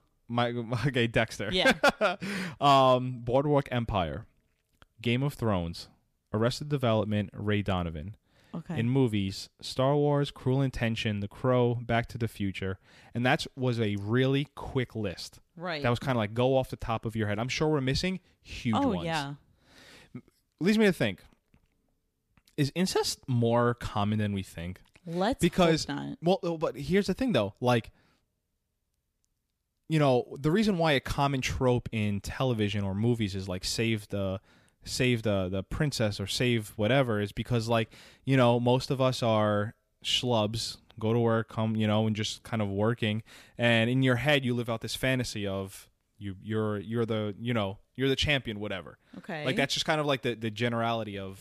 My, okay, Dexter. Yeah. um, Boardwalk Empire, Game of Thrones, Arrested Development, Ray Donovan. Okay. In movies, Star Wars, Cruel Intention, The Crow, Back to the Future, and that was a really quick list. Right. That was kind of like go off the top of your head. I'm sure we're missing huge oh, ones. Oh yeah. Leads me to think, is incest more common than we think? Let's because not. well, but here's the thing though, like, you know, the reason why a common trope in television or movies is like save the, save the the princess or save whatever is because like, you know, most of us are schlubs, go to work, come you know, and just kind of working, and in your head you live out this fantasy of. You, you're you're the you know you're the champion whatever okay like that's just kind of like the the generality of